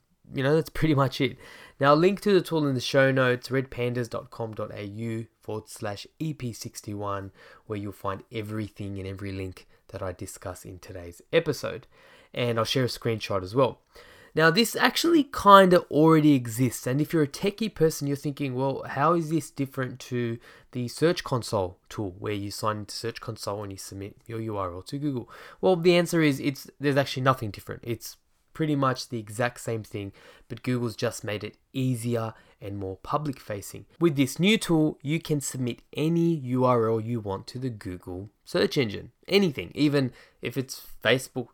You know, that's pretty much it. Now, link to the tool in the show notes redpandas.com.au forward slash EP61, where you'll find everything and every link that I discuss in today's episode. And I'll share a screenshot as well now this actually kind of already exists and if you're a techie person you're thinking well how is this different to the search console tool where you sign into search console and you submit your url to google well the answer is it's there's actually nothing different it's pretty much the exact same thing but google's just made it easier and more public facing with this new tool you can submit any url you want to the google search engine anything even if it's